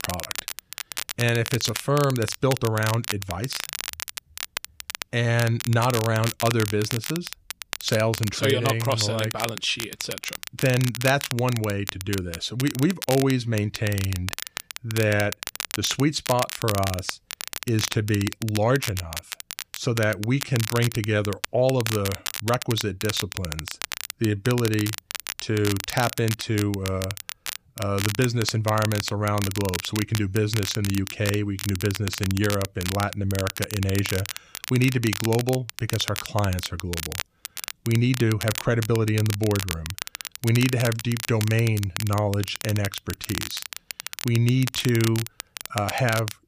product and if it's a firm that's built around advice and not around other businesses Sales and trading. So you're not crossing like, like balance sheet, et cetera. Then that's one way to do this. We, we've always maintained that the sweet spot for us is to be large enough so that we can bring together all of the requisite disciplines, the ability to tap into uh, uh, the business environments around the globe. So we can do business in the UK, we can do business in Europe, in Latin America, in Asia. We need to be global because our clients are global. We need to have credibility in the boardroom. We need to have deep domain knowledge and expertise. We need to uh, have